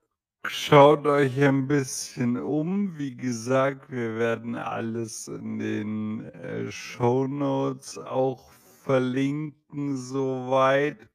Schaut euch ein bisschen um. Wie gesagt, wir werden alles in den äh, Show Notes auch verlinken, soweit.